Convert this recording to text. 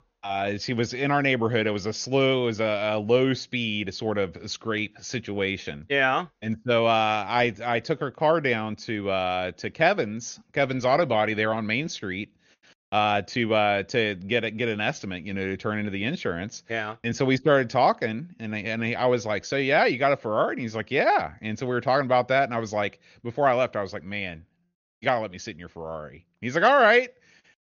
she was in our neighborhood it was a slow it was a, a low speed sort of scrape situation yeah and so uh, I I took her car down to uh, to Kevin's Kevin's auto body there on Main Street uh, to, uh, to get it, get an estimate, you know, to turn into the insurance. Yeah. And so we started talking and I, and I was like, so yeah, you got a Ferrari. And he's like, yeah. And so we were talking about that. And I was like, before I left, I was like, man, you gotta let me sit in your Ferrari. He's like, all right.